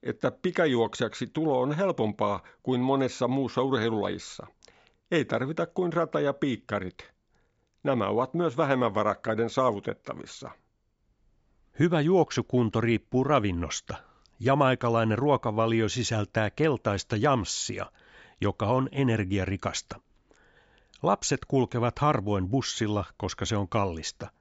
että pikajuoksijaksi tulo on helpompaa kuin monessa muussa urheilulajissa. Ei tarvita kuin rata ja piikkarit. Nämä ovat myös vähemmän varakkaiden saavutettavissa. Hyvä juoksukunto riippuu ravinnosta, Jamaikalainen ruokavalio sisältää keltaista jamssia, joka on energiarikasta. Lapset kulkevat harvoin bussilla, koska se on kallista.